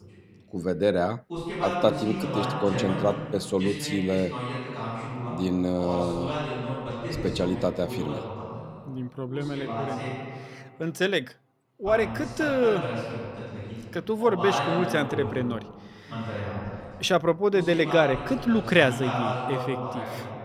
cu vederea atâta timp cât ești concentrat pe soluțiile din specialitatea firmei. Din problemele curente. Înțeleg. Oare cât. Că tu vorbești cu mulți antreprenori. Și apropo de delegare, cât lucrează ei efectiv?